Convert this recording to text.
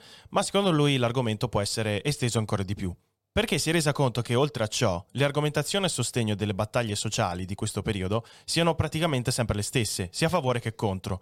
ma secondo lui l'argomento può essere esteso ancora di più. Perché si è resa conto che oltre a ciò, le argomentazioni a sostegno delle battaglie sociali di questo periodo siano praticamente sempre le stesse, sia a favore che contro.